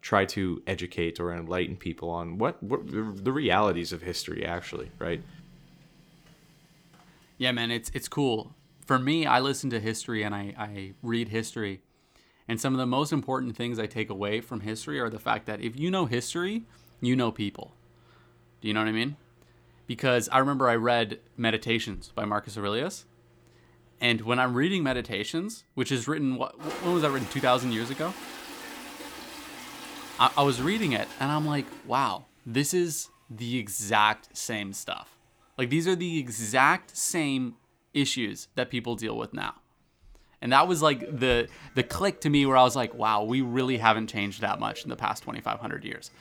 try to educate or enlighten people on what, what the realities of history actually, right? Yeah, man, it's it's cool. For me, I listen to history and I, I read history. And some of the most important things I take away from history are the fact that if you know history, you know people. Do you know what I mean? Because I remember I read Meditations by Marcus Aurelius, and when I'm reading Meditations, which is written, what, when was that written? Two thousand years ago i was reading it and i'm like wow this is the exact same stuff like these are the exact same issues that people deal with now and that was like the the click to me where i was like wow we really haven't changed that much in the past 2500 years